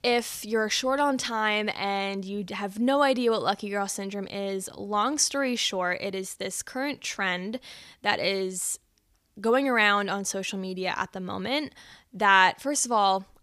if you're short on time and you have no idea what Lucky Girl Syndrome is, long story short, it is this current trend that is going around on social media at the moment. That, first of all,